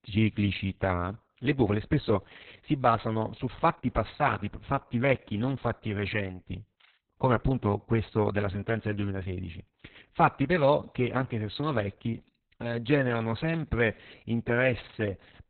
ciclicità, le bufale spesso si basano su fatti passati, fatti vecchi, non fatti recenti come appunto questo della sentenza del 2016 fatti però che anche se sono vecchi eh, generano sempre interesse